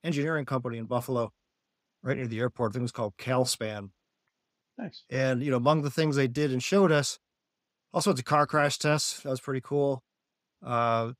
engineering company in Buffalo, right near the airport. I think it was called Calspan. And, you know, among the things they did and showed us, also it's a car crash test. That was pretty cool. Uh,